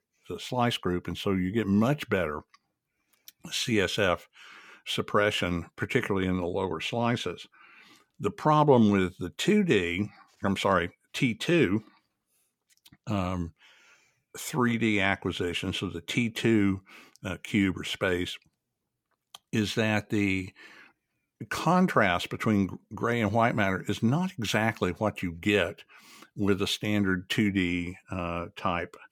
the slice group, and so you get much better CSF suppression, particularly in the lower slices. The problem with the two D, I'm sorry, T two three D acquisition, so the T two uh, cube or space, is that the the contrast between gray and white matter is not exactly what you get with a standard two D uh, type